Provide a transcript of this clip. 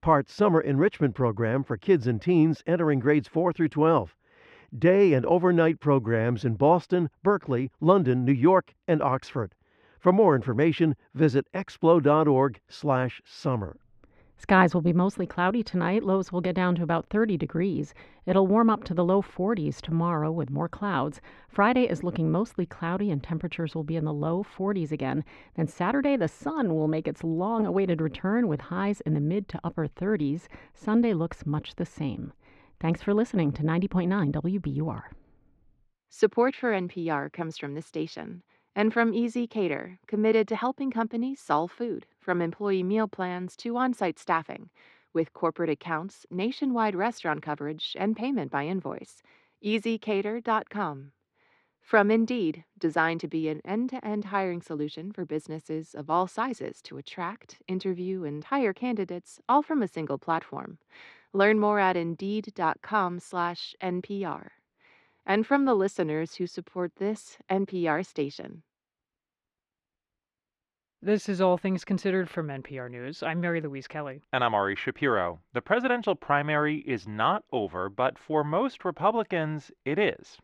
part summer enrichment program for kids and teens entering grades four through twelve. Day and overnight programs in Boston, Berkeley, London, New York, and Oxford. For more information, visit explo.org/summer. Skies will be mostly cloudy tonight. Lows will get down to about 30 degrees. It'll warm up to the low 40s tomorrow with more clouds. Friday is looking mostly cloudy and temperatures will be in the low 40s again. Then Saturday, the sun will make its long-awaited return with highs in the mid to upper 30s. Sunday looks much the same. Thanks for listening to 90.9 WBUR. Support for NPR comes from the station. And from Easy Cater, committed to helping companies solve food—from employee meal plans to on-site staffing—with corporate accounts, nationwide restaurant coverage, and payment by invoice. EasyCater.com. From Indeed, designed to be an end-to-end hiring solution for businesses of all sizes to attract, interview, and hire candidates all from a single platform. Learn more at Indeed.com/NPR. And from the listeners who support this NPR station. This is All Things Considered from NPR News. I'm Mary Louise Kelly. And I'm Ari Shapiro. The presidential primary is not over, but for most Republicans, it is.